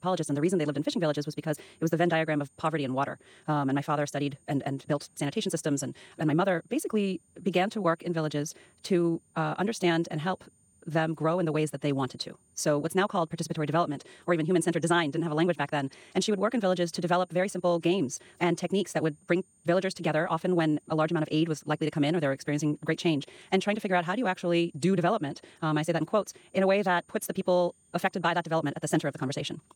And the reason they lived in fishing villages was because it was the Venn diagram of poverty and water. Um, and my father studied and and built sanitation systems, and and my mother basically began to work in villages to uh, understand and help them grow in the ways that they wanted to. So, what's now called participatory development or even human centered design didn't have a language back then. And she would work in villages to develop very simple games and techniques that would bring villagers together, often when a large amount of aid was likely to come in or they were experiencing great change, and trying to figure out how do you actually do development, um, I say that in quotes, in a way that puts the people affected by that development at the center of the conversation.